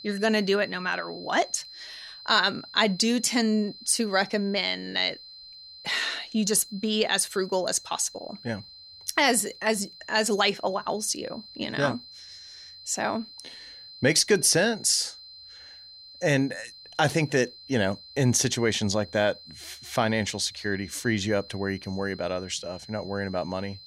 you're going to do it no matter what. Um I do tend to recommend that you just be as frugal as possible. Yeah. As as as life allows you, you know. Yeah. So, makes good sense, and I think that you know, in situations like that, financial security frees you up to where you can worry about other stuff. You're not worrying about money